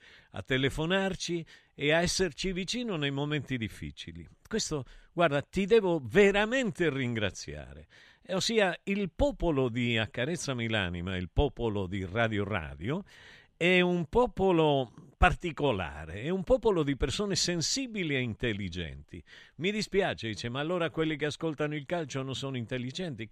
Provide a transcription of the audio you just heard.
a telefonarci e a esserci vicino nei momenti difficili questo guarda ti devo veramente ringraziare e ossia il popolo di accarezza milanima il popolo di radio radio è un popolo particolare è un popolo di persone sensibili e intelligenti mi dispiace dice ma allora quelli che ascoltano il calcio non sono intelligenti